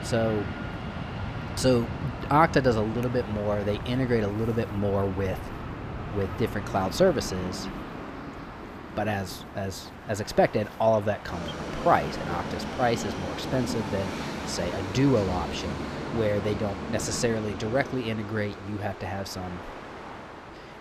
So so Okta does a little bit more. They integrate a little bit more with with different cloud services. But as, as, as expected, all of that comes with a price. And Octus price is more expensive than, say, a duo option where they don't necessarily directly integrate. You have to have some